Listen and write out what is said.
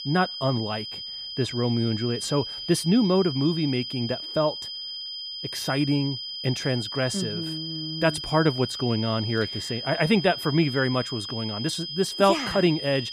not unlike this Romeo and Juliet. So this new mode of movie making that felt exciting and transgressive—that's mm-hmm. part of what's going on here at the same. I, I think that for me, very much was going on. This was, this felt yeah. cutting edge